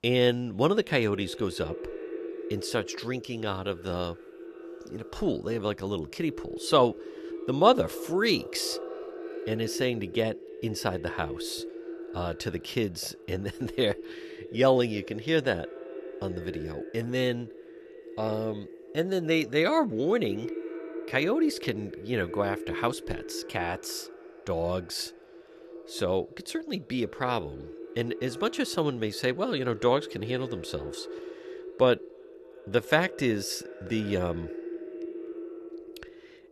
and one of the coyotes goes up and starts drinking out of the in know, pool. They have like a little kiddie pool. So the mother freaks and is saying to get inside the house, uh, to the kids, and then they're yelling, you can hear that on the video. And then um and then they, they are warning coyotes can, you know, go after house pets, cats, dogs. So it could certainly be a problem. And as much as someone may say, well, you know, dogs can handle themselves. But the fact is, the um,